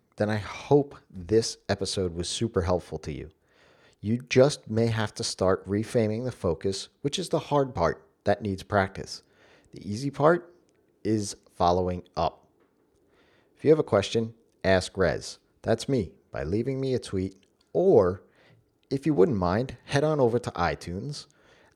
then I hope this episode was super helpful to you. You just may have to start reframing the focus, which is the hard part that needs practice. The easy part is following up. If you have a question, ask Rez. That's me, by leaving me a tweet. Or, if you wouldn't mind, head on over to iTunes